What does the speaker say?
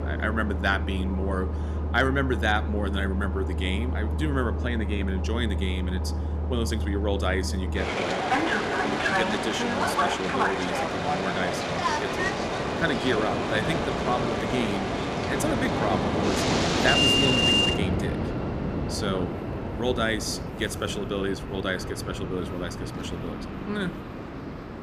I, I remember that being more, I remember that more than I remember the game. I do remember playing the game and enjoying the game. And it's one of those things where you roll dice and you get like, you, you get additional special abilities that give you more dice and get to kind of gear up but i think the problem with the game and it's not a big problem but was that was the only thing that the game did so roll dice get special abilities roll dice get special abilities roll dice get special abilities and, eh,